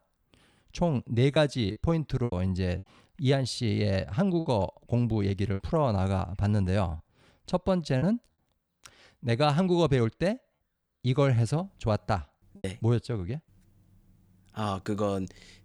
총네 가지 포인트로 이제 이한 씨의 한국어 공부 얘기를 풀어 나가 봤는데요. 첫 번째는 내가 한국어 배울 때 이걸 해서 좋았다. 네, 뭐였죠 그게? 아 그건